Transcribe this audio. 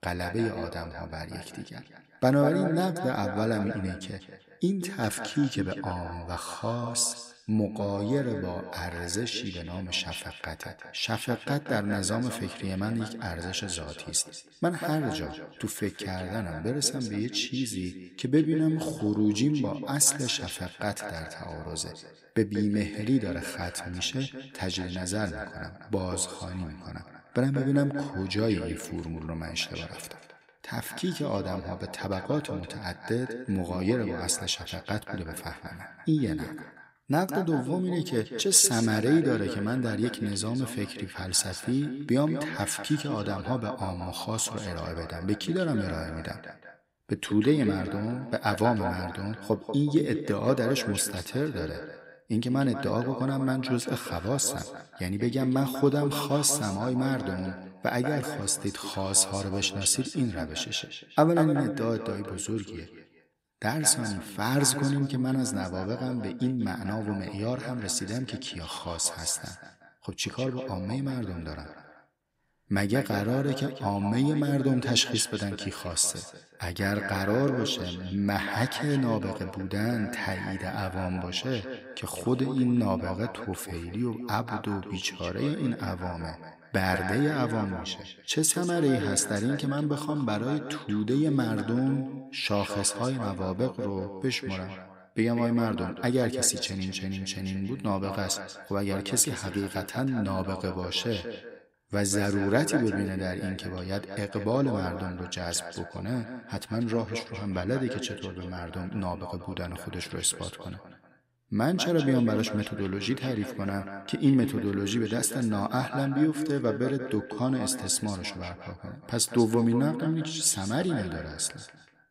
قلبه آدم ها بر یکدیگر. بنابراین نقد اولم اینه که این تفکیک که به عام و خاص مقایر با ارزشی به نام شفقته شفقت در نظام فکری من یک ارزش ذاتی است من هر جا تو فکر کردنم برسم به یه چیزی که ببینم خروجیم با اصل شفقت در تعارضه به بیمهری داره ختم میشه تجدید نظر میکنم بازخانی میکنم برم ببینم کجای این فرمول رو من اشتباه رفتم تفکیک آدم ها به طبقات متعدد مقایر با اصل شفقت بوده به فهم من این یه نقد نقد دوم اینه که چه سمره ای داره که من در یک نظام فکری فلسفی بیام تفکیک آدم ها به آم و خاص رو ارائه بدم به کی دارم ارائه میدم به توده مردم، به عوام مردم، خب این یه ادعا درش مستطر داره. اینکه من ادعا بکنم من جزء خواستم یعنی بگم من خودم خواستم های مردم و اگر خواستید خاص ها رو بشناسید این روششه اولا این ادعا ادعای بزرگیه در ثانی فرض کنیم که من از نوابقم به این معنا و معیار هم رسیدم که کیا خاص هستن خب چیکار با عامه مردم دارم مگه قراره که عامه مردم تشخیص بدن کی خاصه اگر قرار باشه محک نابقه بودن تایید عوام باشه که خود این نابغه توفیلی و عبد و بیچاره این عوامه برده ای عوام میشه چه سمره ای هست در این که من بخوام برای توده مردم شاخصهای نوابق رو بشمرم بگم آی مردم اگر کسی چنین چنین چنین بود نابغه است خب اگر کسی حقیقتا نابغه باشه و ضرورتی ببینه در این که باید اقبال مردم رو جذب بکنه حتما راهش رو هم بلده که چطور به مردم نابغه بودن خودش رو اثبات کنه من چرا بیان براش متدولوژی تعریف کنم که این متدولوژی به دست نااهلم بیفته و بره دکان استثمارشو برپا کنه پس دومین نقد اینه که سمری نداره اصلا